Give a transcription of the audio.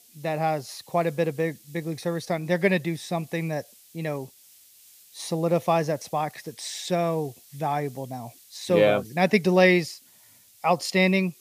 That has quite a bit of big big league service time. They're going to do something that you know solidifies that spot because it's so valuable now. So, yeah. valuable. and I think delays outstanding.